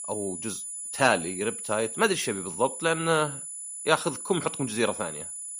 او جزء تالي ريبتايد ما ادري ايش يبي بالضبط لانه ياخذكم يحطكم جزيره ثانيه